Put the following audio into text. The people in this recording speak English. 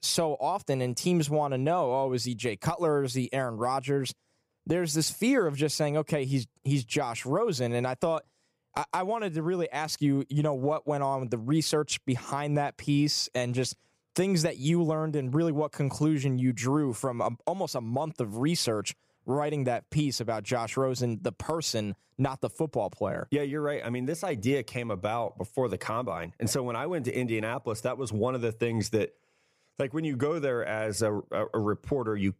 so often and teams want to know oh is he Jay Cutler is he Aaron Rodgers there's this fear of just saying okay he's he's Josh Rosen and I thought I wanted to really ask you, you know, what went on with the research behind that piece and just things that you learned, and really what conclusion you drew from a, almost a month of research writing that piece about Josh Rosen, the person, not the football player. Yeah, you're right. I mean, this idea came about before the Combine. And so when I went to Indianapolis, that was one of the things that. Like when you go there as a, a reporter, you